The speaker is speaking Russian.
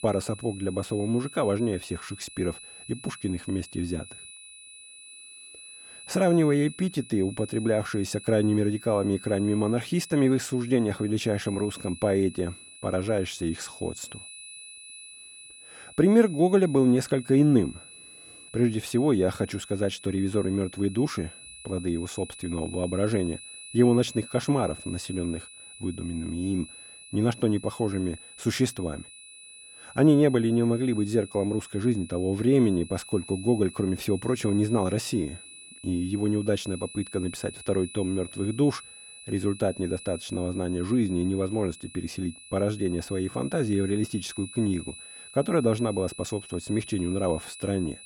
пара сапог для басового мужика важнее всех шекспиров и Пушкиных вместе взятых. Сравнивая эпитеты, употреблявшиеся крайними радикалами и крайними монархистами в их суждениях в «Величайшем русском поэте», поражаешься их сходству. Пример Гоголя был несколько иным. Прежде всего, я хочу сказать, что «Ревизоры мертвые души», плоды его собственного воображения, его ночных кошмаров, населенных выдуманными им, ни на что не похожими существами. Они не были и не могли быть зеркалом русской жизни того времени, поскольку Гоголь, кроме всего прочего, не знал России. И его неудачная попытка написать второй том «Мертвых душ» результат недостаточного знания жизни и невозможности переселить порождение своей фантазии в реалистическую книгу, которая должна была способствовать смягчению нравов в стране.